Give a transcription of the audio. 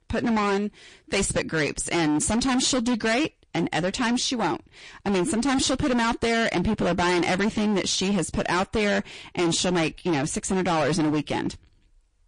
putting them on facebook groups and sometimes she'll do great and other times she won't. I mean, sometimes she'll put them out there and people are buying everything that she has put out there and she'll make, you know, $600 in a weekend.